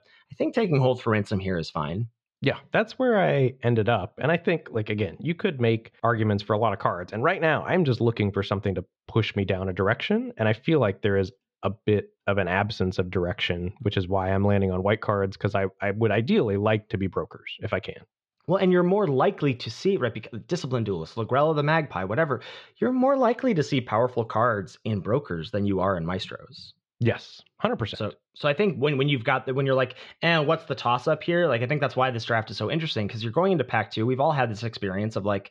I think taking hold for ransom here is fine. Yeah, that's where I ended up, and I think like again, you could make arguments for a lot of cards, and right now I'm just looking for something to push me down a direction, and I feel like there is a bit of an absence of direction which is why i'm landing on white cards because I, I would ideally like to be brokers if i can well and you're more likely to see right, because discipline duelist lagrella the magpie whatever you're more likely to see powerful cards in brokers than you are in maestros yes 100% so so i think when when you've got the when you're like and eh, what's the toss up here like i think that's why this draft is so interesting because you're going into pack two we've all had this experience of like